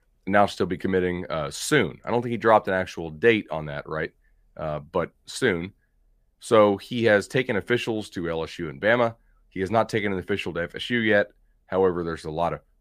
now still be committing uh, soon. I don't think he dropped an actual date on that, right, uh, but soon. So he has taken officials to LSU and Bama. He has not taken an official to FSU yet. However, there's a lot of